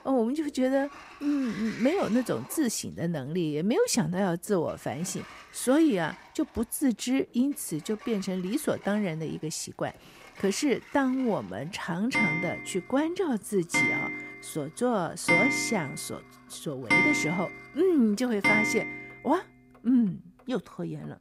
哦呃，我们就觉得嗯，没有那种自省的能力，也没有想到要自我反省，所以啊，就不自知，因此就变成理所当然的一个习惯。可是，当我们常常的去关照自己啊，所做、所想、所所为的时候，嗯，就会发现，哇，嗯，又拖延